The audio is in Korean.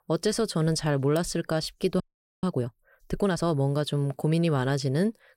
어째서 저는 잘 몰랐을까 싶기도 하고요. 듣고 나서 뭔가 좀 고민이 많아지는